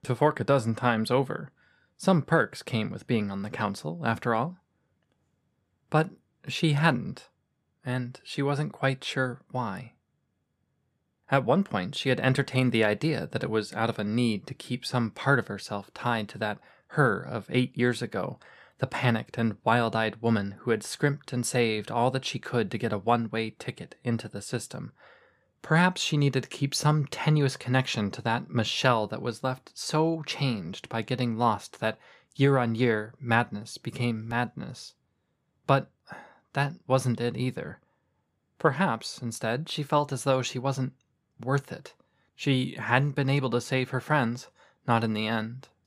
to fork a dozen times over. Some perks came with being on the council, after all. But she hadn't, and she wasn't quite sure why. At one point, she had entertained the idea that it was out of a need to keep some part of herself tied to that her of eight years ago. The panicked and wild eyed woman who had scrimped and saved all that she could to get a one way ticket into the system. Perhaps she needed to keep some tenuous connection to that Michelle that was left so changed by getting lost that year on year, madness became madness. But that wasn't it either. Perhaps, instead, she felt as though she wasn't worth it. She hadn't been able to save her friends, not in the end.